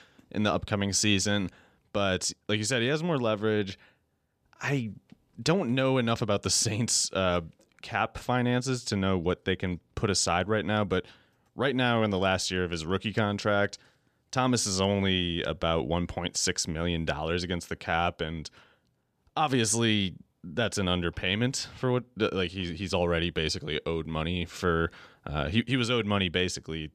in the upcoming season. But like you said, he has more leverage. I don't know enough about the Saints' uh, cap finances to know what they can put aside right now. But right now, in the last year of his rookie contract. Thomas is only about one point six million dollars against the cap, and obviously that's an underpayment for what like he's he's already basically owed money for. Uh, he, he was owed money basically